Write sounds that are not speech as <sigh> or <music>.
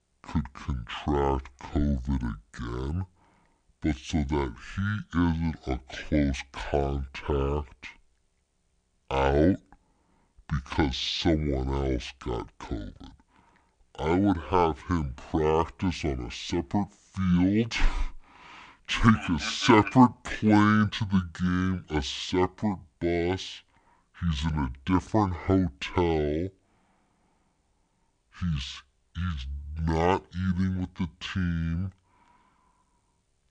could contract COVID again, but so that he isn't a close contact out because someone else got COVID. I would have him practice on a separate field, <laughs> take a separate plane to the game, a separate bus, he's in a different hotel. He's he's not eating with the team,